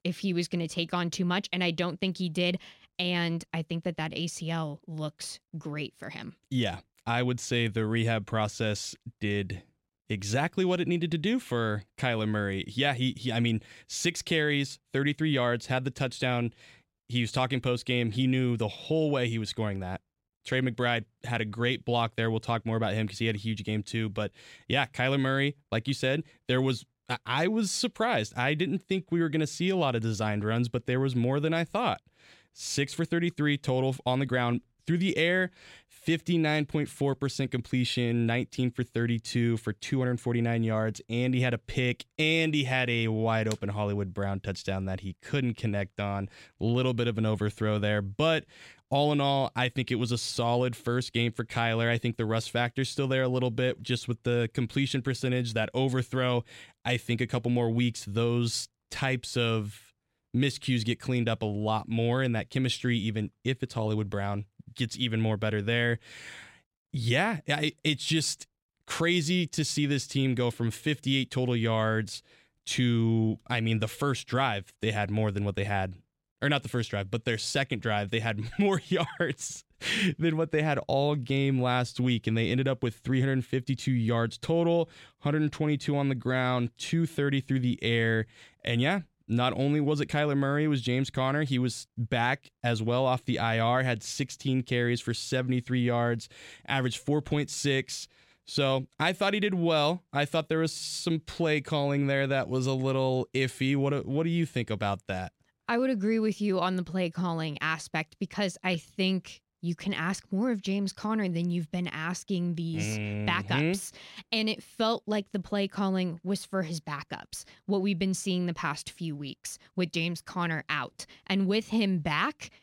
if he was going to take on too much and I don't think he did and I think that that ACL looks great for him. Yeah, I would say the rehab process did exactly what it needed to do for Kyler Murray. Yeah, he, he I mean, 6 carries, 33 yards, had the touchdown he was talking post game. He knew the whole way he was scoring that. Trey McBride had a great block there. We'll talk more about him because he had a huge game too. But yeah, Kyler Murray, like you said, there was, I was surprised. I didn't think we were going to see a lot of designed runs, but there was more than I thought. Six for 33 total on the ground. Through the air, 59.4% completion, 19 for 32 for 249 yards. And he had a pick and he had a wide open Hollywood Brown touchdown that he couldn't connect on. A little bit of an overthrow there. But all in all, I think it was a solid first game for Kyler. I think the rust factor is still there a little bit just with the completion percentage, that overthrow. I think a couple more weeks, those types of miscues get cleaned up a lot more in that chemistry, even if it's Hollywood Brown. Gets even more better there. Yeah, it's just crazy to see this team go from 58 total yards to, I mean, the first drive, they had more than what they had, or not the first drive, but their second drive. They had more yards than what they had all game last week. And they ended up with 352 yards total, 122 on the ground, 230 through the air. And yeah, not only was it kyler murray it was james conner he was back as well off the ir had 16 carries for 73 yards averaged 4.6 so i thought he did well i thought there was some play calling there that was a little iffy what what do you think about that i would agree with you on the play calling aspect because i think you can ask more of James Conner than you've been asking these mm-hmm. backups. And it felt like the play calling was for his backups, what we've been seeing the past few weeks with James Conner out. And with him back,